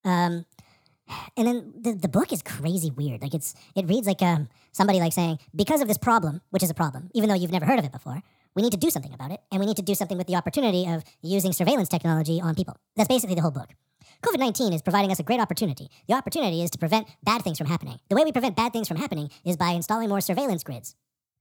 and then the, the book is crazy weird. Like it's, it reads like um, somebody like saying, because of this problem, which is a problem, even though you've never heard of it before, we need to do something about it. And we need to do something with the opportunity of using surveillance technology on people. That's basically the whole book. COVID 19 is providing us a great opportunity. The opportunity is to prevent bad things from happening. The way we prevent bad things from happening is by installing more surveillance grids.